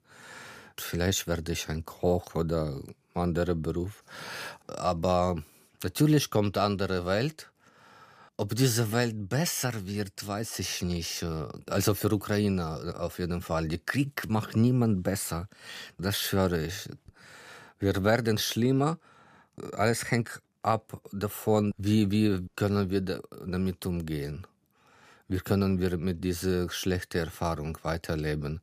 Vielleicht werde ich ein Koch oder ein anderer Beruf. Aber natürlich kommt eine andere Welt. Ob diese Welt besser wird, weiß ich nicht. Also für Ukraine auf jeden Fall. Der Krieg macht niemand besser. Das schwöre ich. Wir werden schlimmer. Alles hängt ab davon, wie wir können wir damit umgehen, wie können wir mit dieser schlechten Erfahrung weiterleben